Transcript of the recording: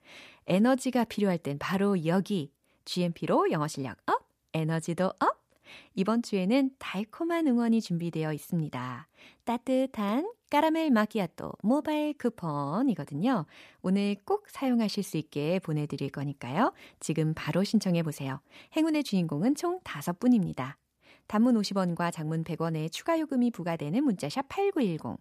에너지가 필요할 땐 바로 여기. GMP로 영어 실력 업! 에너지도 업! 이번 주에는 달콤한 응원이 준비되어 있습니다. 따뜻한 까라멜 마키아토 모바일 쿠폰이거든요. 오늘 꼭 사용하실 수 있게 보내드릴 거니까요. 지금 바로 신청해 보세요. 행운의 주인공은 총 5분입니다. 단문 50원과 장문 1 0 0원의 추가 요금이 부과되는 문자 샵8910